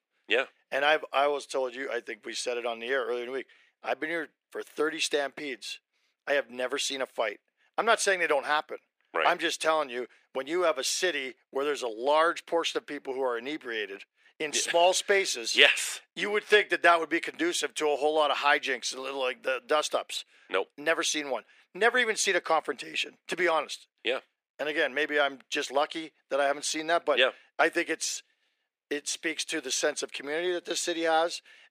Yeah. And I've—I always told you, I think we said it on the air earlier in the week. I've been here for 30 stampedes i have never seen a fight i'm not saying they don't happen right. i'm just telling you when you have a city where there's a large portion of people who are inebriated in yeah. small spaces yes. you would think that that would be conducive to a whole lot of hijinks like the dust ups nope never seen one never even seen a confrontation to be honest yeah and again maybe i'm just lucky that i haven't seen that but yeah. i think it's it speaks to the sense of community that this city has